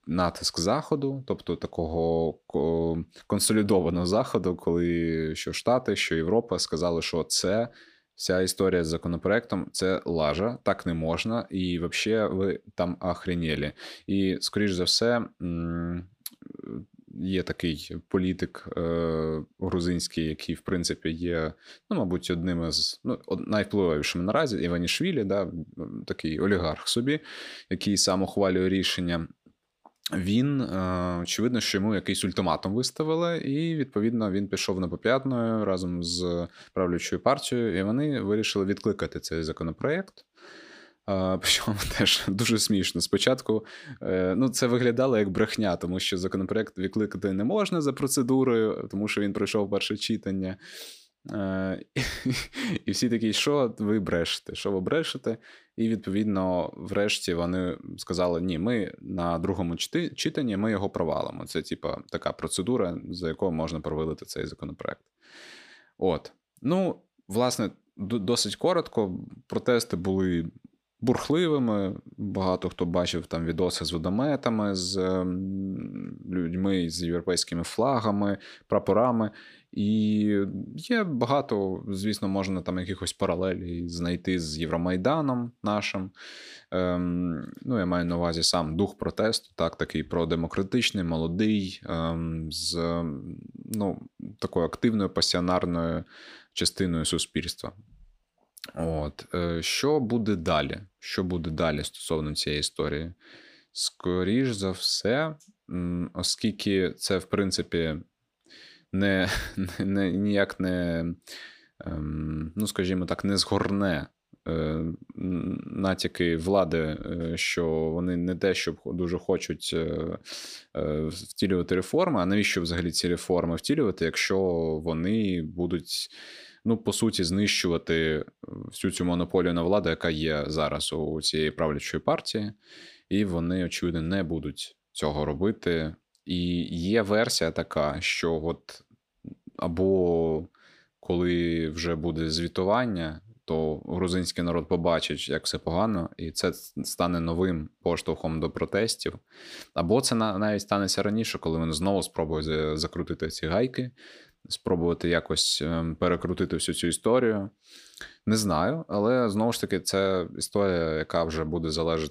натиск Заходу, тобто такого консолідованого заходу, коли що Штати, що Європа сказали, що це вся історія з законопроектом, це лажа, так не можна, і вообще ви там ахренелі. І скоріш за все. Є такий політик е- грузинський, який, в принципі, є, ну, мабуть, одним з ну, найвпливовішими наразі, Іванішвілі, да, такий олігарх собі, який сам ухвалює рішення, він е- очевидно, що йому якийсь ультиматум виставили, і відповідно він пішов на поп'ятну разом з правлячою партією, і вони вирішили відкликати цей законопроект. Uh, Причому теж дуже смішно. Спочатку ну, це виглядало як брехня, тому що законопроект викликати не можна за процедурою, тому що він пройшов перше читання. Uh, і, і всі такі, що ви брешете? Що ви брешете? І відповідно, врешті, вони сказали: ні, ми на другому чит... читанні, ми його провалимо. Це, типа, така процедура, за якою можна провалити цей законопроект. От, ну, власне, досить коротко, протести були. Бурхливими багато хто бачив там відоси з водометами, з людьми, з європейськими флагами, прапорами, і є багато, звісно, можна там якихось паралелі знайти з Євромайданом нашим. Ем, ну, я маю на увазі сам дух протесту, так, такий про демократичний, молодий, ем, з ем, ну, такою активною пасіонарною частиною суспільства. От. Що буде далі? Що буде далі стосовно цієї історії? Скоріше за все, оскільки це, в принципі, не, не, не, ніяк не, ну скажімо так, не згорне натяки влади, що вони не те що дуже хочуть втілювати реформи, а навіщо взагалі ці реформи втілювати, якщо вони будуть. Ну, по суті, знищувати всю цю монополію на владу, яка є зараз у цієї правлячої партії, і вони, очевидно, не будуть цього робити. І є версія така, що от або коли вже буде звітування, то грузинський народ побачить, як все погано, і це стане новим поштовхом до протестів. Або це навіть станеться раніше, коли вони знову спробують закрутити ці гайки. Спробувати якось перекрутити всю цю історію. Не знаю, але знову ж таки, це історія, яка вже буде